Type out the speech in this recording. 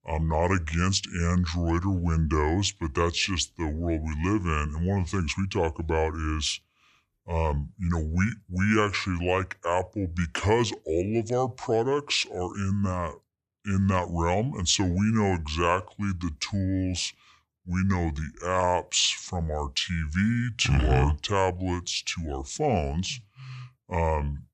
I'm not against Android or Windows, but that's just the world we live in. And one of the things we talk about is, um, you know, we we actually like Apple because all of our products are in that in that realm, and so we know exactly the tools. We know the apps from our TV to mm-hmm. our tablets, to our phones. Um,